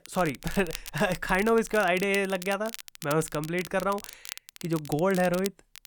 sorry kind of इसके बाद idea लग गया था मैं उस कंप्लीट कर रहा हूँ कि जो गोल्ड